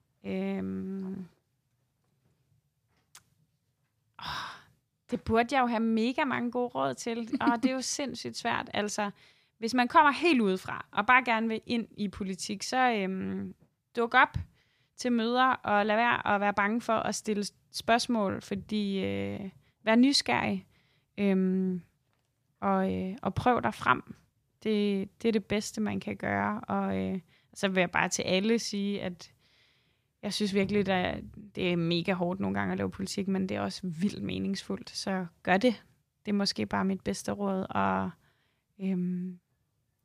Øhm. Oh, det burde jeg jo have mega mange gode råd til, og oh, det er jo sindssygt svært. Altså, hvis man kommer helt udefra, og bare gerne vil ind i politik, så øhm, duk op til møder, og lad være at være bange for at stille spørgsmål, fordi, øh, vær nysgerrig. Øhm. Og, øh, og prøv der frem. Det, det er det bedste, man kan gøre. Og øh, så vil jeg bare til alle sige, at jeg synes virkelig, at det er mega hårdt nogle gange at lave politik, men det er også vildt meningsfuldt. Så gør det. Det er måske bare mit bedste råd. Og,